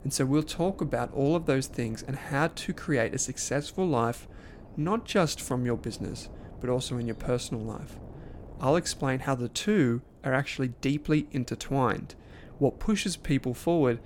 And so, we'll talk about all of those things and how to create a successful life, not just from your business, but also in your personal life. I'll explain how the two are actually deeply intertwined. What pushes people forward